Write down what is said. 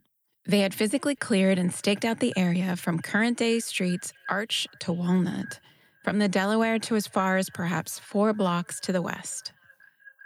They had physically cleared and staked out the area from current-day streets, arch to walnut. From the Delaware to as far as perhaps four blocks to the west.